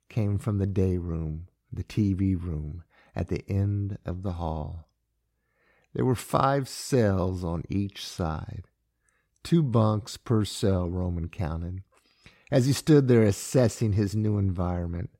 came from the day room, the TV room, at the end of the hall. There were five cells on each side, two bunks per cell, Roman counted. As he stood there assessing his new environment,